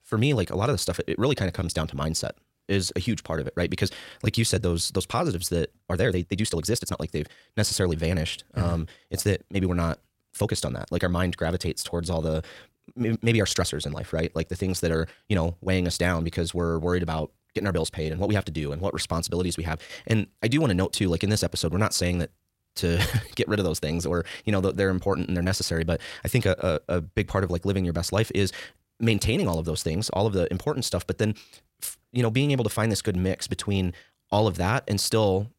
for me, like a lot of the stuff, it, it really kind of comes down to mindset is a huge part of it. Right. Because like you said, those, those positives that are there, they, they do still exist. It's not like they've necessarily vanished. Mm-hmm. Um, it's that maybe we're not Focused on that. Like our mind gravitates towards all the maybe our stressors in life, right? Like the things that are, you know, weighing us down because we're worried about getting our bills paid and what we have to do and what responsibilities we have. And I do want to note too, like in this episode, we're not saying that to get rid of those things or, you know, they're important and they're necessary. But I think a, a, a big part of like living your best life is. Maintaining all of those things, all of the important stuff, but then, you know, being able to find this good mix between all of that and still,